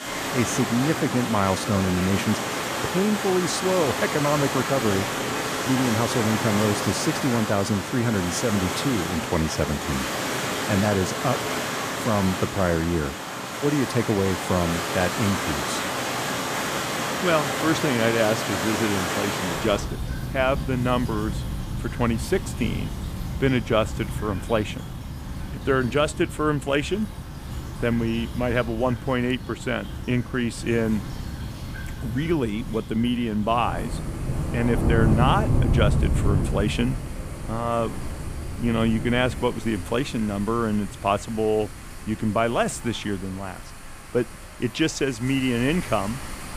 a significant milestone in the nation's painfully slow economic recovery median household income rose to 61,372 in 2017 and that is up from the prior year what do you take away from that increase well first thing i'd ask is is it inflation adjusted have the numbers for 2016 been adjusted for inflation if they're adjusted for inflation then we might have a 1.8% increase in Really, what the median buys. And if they're not adjusted for inflation, uh, you know, you can ask what was the inflation number, and it's possible you can buy less this year than last. But it just says median income.